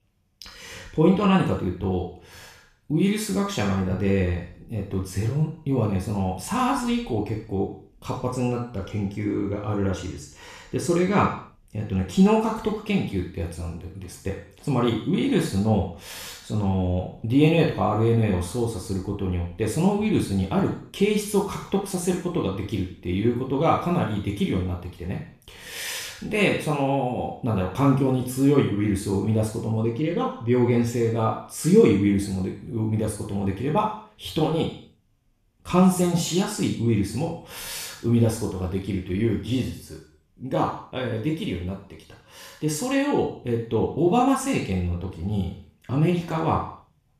ポイントは何かというとウイルス学者の間で、えっと、ゼロ要はねその SARS 以降結構活発になった研究があるらしいです。でそれが、えっとね、機能獲得研究ってやつなんですってつまりウイルスの,その DNA とか RNA を操作することによってそのウイルスにある形質を獲得させることができるっていうことがかなりできるようになってきてね。でそのなんだろう環境に強いウイルスを生み出すこともできれば病原性が強いウイルスもで生み出すこともできれば人に感染しやすいウイルスも生み出すことができるという技術が、えー、できるようになってきたでそれを、えっと、オバマ政権の時にアメリカは